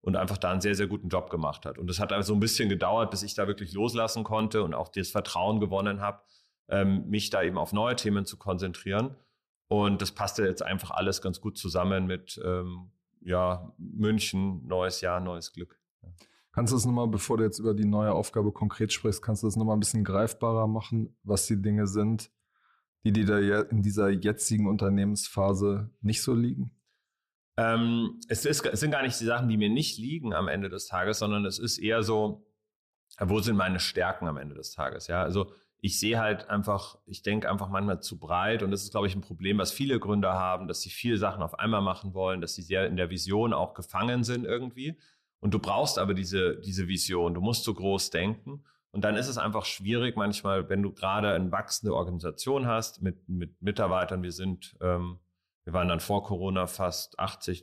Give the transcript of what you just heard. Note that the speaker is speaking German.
und einfach da einen sehr sehr guten Job gemacht hat. Und es hat also so ein bisschen gedauert, bis ich da wirklich loslassen konnte und auch das Vertrauen gewonnen habe, ähm, mich da eben auf neue Themen zu konzentrieren. Und das passte jetzt einfach alles ganz gut zusammen mit ähm, ja München, neues Jahr, neues Glück. Ja. Kannst du es nochmal, bevor du jetzt über die neue Aufgabe konkret sprichst, kannst du das nochmal ein bisschen greifbarer machen, was die Dinge sind, die dir da in dieser jetzigen Unternehmensphase nicht so liegen? Ähm, Es es sind gar nicht die Sachen, die mir nicht liegen am Ende des Tages, sondern es ist eher so, wo sind meine Stärken am Ende des Tages? Ja, also ich sehe halt einfach, ich denke einfach manchmal zu breit und das ist, glaube ich, ein Problem, was viele Gründer haben, dass sie viele Sachen auf einmal machen wollen, dass sie sehr in der Vision auch gefangen sind irgendwie. Und du brauchst aber diese, diese Vision. Du musst so groß denken. Und dann ist es einfach schwierig, manchmal, wenn du gerade eine wachsende Organisation hast, mit, mit Mitarbeitern, wir sind, wir waren dann vor Corona fast